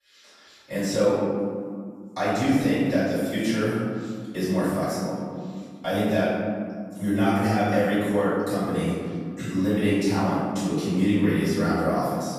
and so i do think that the future is more flexible i think that you're not going to have every court company limiting talent to a commuting radius around their office